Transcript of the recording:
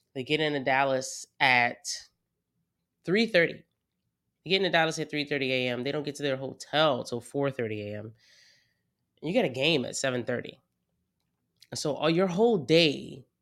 They get into Dallas at three thirty. You get into Dallas at three thirty a.m. They don't get to their hotel till four thirty a.m. You get a game at seven thirty, so all your whole day